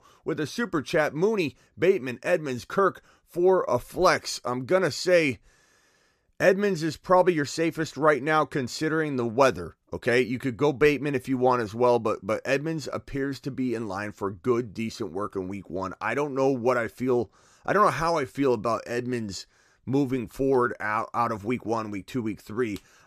with a super chat. Mooney, Bateman, Edmonds, Kirk for a flex. I'm gonna say Edmonds is probably your safest right now, considering the weather. Okay, you could go Bateman if you want as well, but but Edmonds appears to be in line for good, decent work in week one. I don't know what I feel, I don't know how I feel about Edmonds. Moving forward out, out of week one, week two, week three,